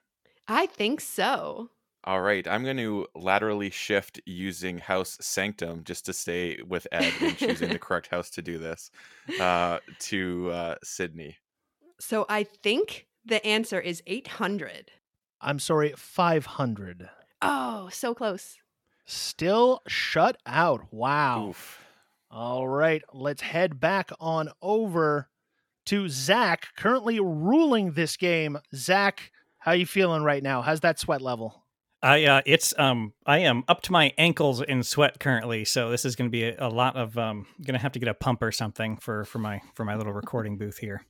I think so. All right, I'm going to laterally shift using House Sanctum just to stay with Ed and choosing the correct house to do this uh, to uh, Sydney. So, I think the answer is 800 i'm sorry 500 oh so close still shut out wow Oof. all right let's head back on over to zach currently ruling this game zach how are you feeling right now how's that sweat level i uh it's um i am up to my ankles in sweat currently so this is gonna be a, a lot of um gonna have to get a pump or something for for my for my little recording booth here